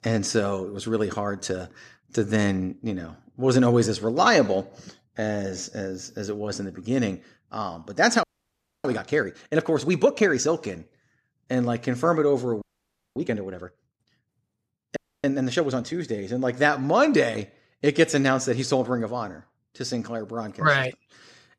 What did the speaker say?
And so it was really hard to to then you know wasn't always as reliable as as as it was in the beginning um, but that's how we got kerry and of course we booked kerry silken and like confirm it over a weekend or whatever and then the show was on tuesdays and like that monday it gets announced that he sold ring of honor to sinclair brown right